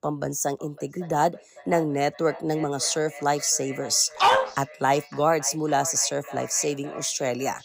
pambansang integridad ng network ng mga surf lifesavers. at lifeguards mula sa Surf Life Saving Australia